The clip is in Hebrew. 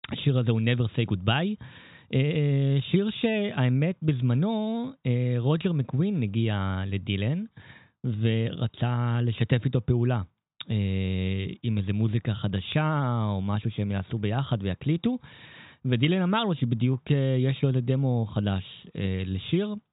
השיר הזה הוא never say goodby. Uh, שיר שהאמת בזמנו רוג'ר מקווין הגיע לדילן ורצה לשתף איתו פעולה. עם איזה מוזיקה חדשה או משהו שהם יעשו ביחד ויקליטו ודילן אמר לו שבדיוק יש לו איזה דמו חדש לשיר